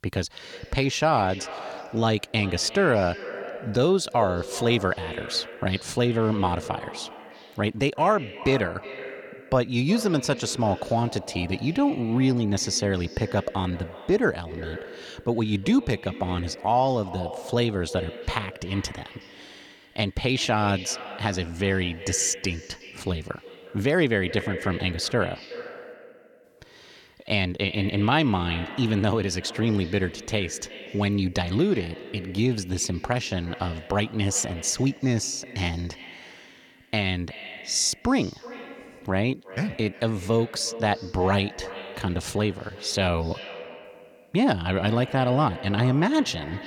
because pechades like Angostura, those are flavor adders, right? Flavor modifiers, right? They are bitter, but you use them in such a small quantity that you don't really necessarily pick up on the bitter element. But what you do pick up on is all of the flavors that are packed into them. And Peychaud's has a very distinct flavor. Very, very different from Angostura. And in, in my mind, even though it is extremely bitter to taste... When you dilute it, it gives this impression of brightness and sweetness and and spring right yeah it evokes that bright kind of flavor so yeah I, I like that a lot and I imagine